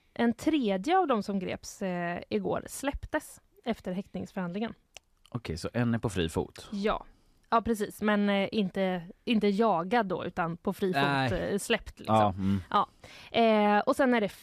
En tredje av de som greps eh, igår släpptes efter häktningsförhandlingen. Okej, okay, så en är på fri fot. Ja. Ja, precis. Men eh, inte, inte jagad då, utan på fri Nej. fot eh, släppt. Liksom. Ja, mm. ja. Eh, och sen är det